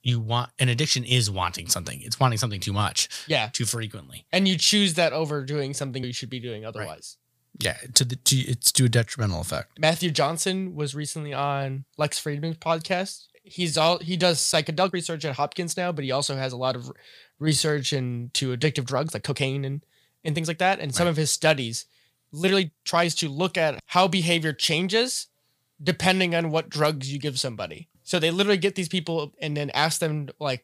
you want an addiction is wanting something; it's wanting something too much, yeah, too frequently. And you choose that over doing something you should be doing otherwise. Right. Yeah, to the to, it's to a detrimental effect. Matthew Johnson was recently on Lex Friedman's podcast. He's all he does psychedelic research at Hopkins now, but he also has a lot of research into addictive drugs like cocaine and and things like that. And right. some of his studies literally tries to look at how behavior changes depending on what drugs you give somebody. So they literally get these people and then ask them